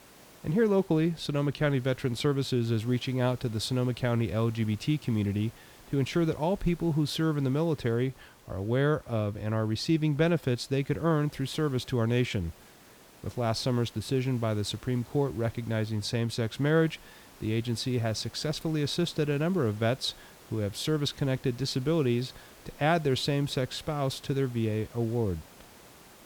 And here locally, Sonoma County Veteran Services is reaching out to the Sonoma County LGBT community to ensure that all people who serve in the military are aware of and are receiving benefits they could earn through service to our nation. With last summer's decision by the Supreme Court recognizing same-sex marriage, the agency has successfully assisted a number of vets who have service-connected disabilities to add their same-sex spouse to their VA award.